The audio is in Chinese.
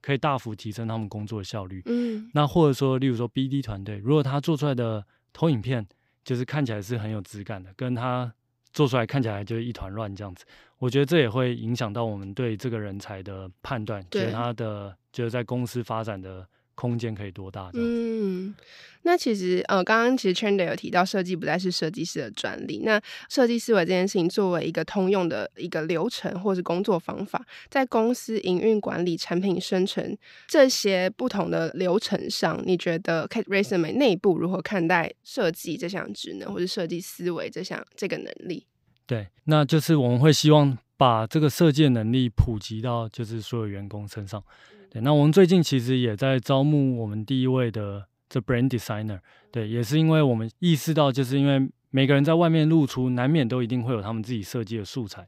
可以大幅提升他们工作的效率。嗯，那或者说，例如说，B D 团队如果他做出来的投影片就是看起来是很有质感的，跟他做出来看起来就是一团乱这样子，我觉得这也会影响到我们对这个人才的判断，对他的就是在公司发展的。空间可以多大？嗯，那其实呃，刚刚其实 c h a n d r 有提到，设计不再是设计师的专利。那设计思维这件事情，作为一个通用的一个流程或是工作方法，在公司营运管理、产品生成这些不同的流程上，你觉得 Raisen 内部如何看待设计这项职能，或是设计思维这项这个能力？对，那就是我们会希望。把这个设计能力普及到就是所有员工身上。对，那我们最近其实也在招募我们第一位的这 Brand Designer。对，也是因为我们意识到，就是因为每个人在外面露出，难免都一定会有他们自己设计的素材